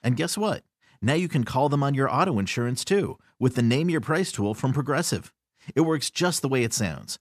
And guess what? Now you can call them on your auto insurance too with the Name Your Price tool from Progressive. It works just the way it sounds.